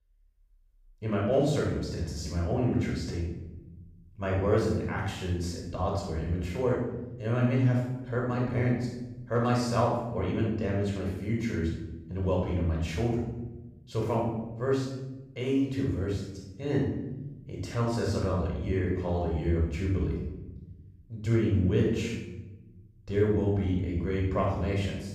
in my own circumstances, in my own immature state, my words and actions and thoughts were immature, and I may have hurt my parents, hurt myself, or even damaged my futures and the well being of my children. So from verse A to Verse ten, it tells us about a year called the year of jubilee, during which there will be a great proclamation.